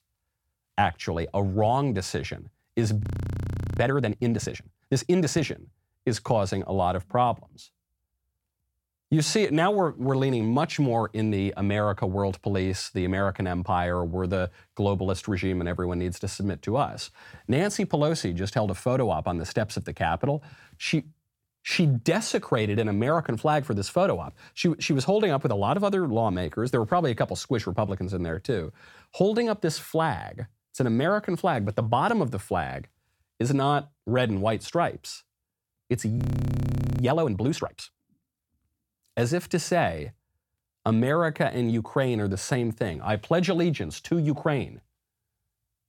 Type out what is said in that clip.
actually, a wrong decision is better than indecision. This indecision is causing a lot of problems. You see Now we're, we're leaning much more in the America world police, the American empire, we're the globalist regime, and everyone needs to submit to us. Nancy Pelosi just held a photo op on the steps of the Capitol. She, she desecrated an American flag for this photo op. She, she was holding up with a lot of other lawmakers. There were probably a couple squish Republicans in there, too. Holding up this flag. It's an American flag, but the bottom of the flag is not red and white stripes, it's yellow and blue stripes. As if to say, America and Ukraine are the same thing. I pledge allegiance to Ukraine